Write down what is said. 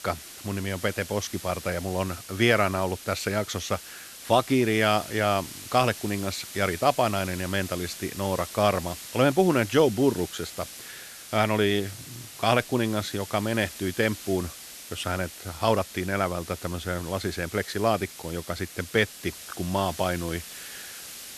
Mun nimi on Pete Poskiparta ja mulla on vieraana ollut tässä jaksossa fakiri ja kahlekuningas Jari Tapanainen ja mentalisti Noora Karma. Olemme puhuneet Joe Burruksesta. Hän oli kahlekuningas, joka menehtyi temppuun, jossa hänet haudattiin elävältä tämmöiseen lasiseen pleksilaatikkoon, joka sitten petti, kun maa painui,